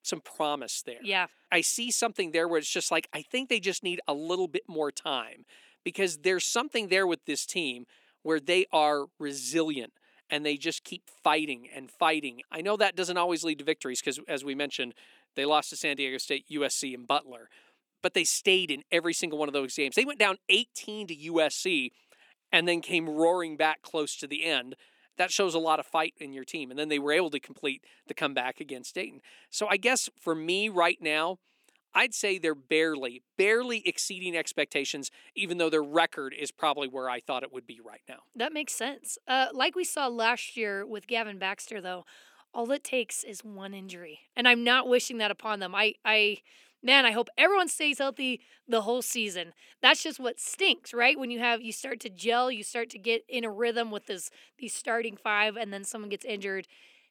some promise there. Yeah. I see something there where it's just like, I think they just need a little bit more time because there's something there with this team where they are resilient and they just keep fighting and fighting. I know that doesn't always lead to victories because, as we mentioned, they lost to San Diego State, USC, and Butler, but they stayed in every single one of those games. They went down 18 to USC and then came roaring back close to the end that shows a lot of fight in your team and then they were able to complete the comeback against Dayton so i guess for me right now i'd say they're barely barely exceeding expectations even though their record is probably where i thought it would be right now that makes sense uh, like we saw last year with gavin baxter though all it takes is one injury and i'm not wishing that upon them i i Man, I hope everyone stays healthy the whole season. That's just what stinks, right? When you have you start to gel, you start to get in a rhythm with this these starting five, and then someone gets injured,